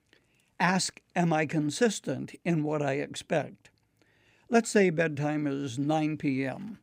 ask am i consistent in what i expect let's say bedtime is 9 p.m.